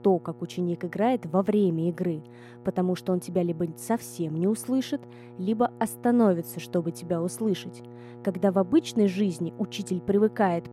то, как ученик играет во время игры, потому что он тебя либо совсем не услышит, либо остановится, чтобы тебя услышать. Когда в обычной жизни учитель привыкает